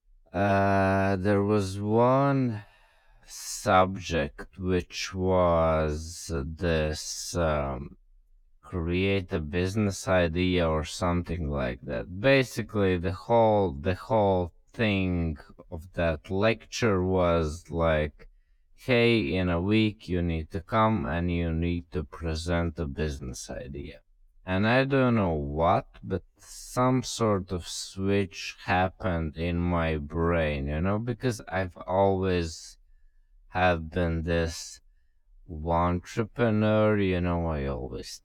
there was one subject which was this um, create a business idea or something like that basically the whole the whole thing of that lecture was like hey in a week you need to come and you need to present a business idea and I don't know what, but some sort of switch happened in my brain, you know, because I've always have been this one entrepreneur, you know, I always